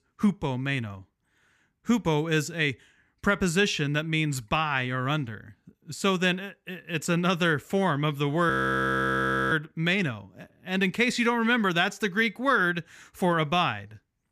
hupo meno hupo is a preposition that means by or under so then it's another form of the word meno and in case you don't remember that's the greek word for abide.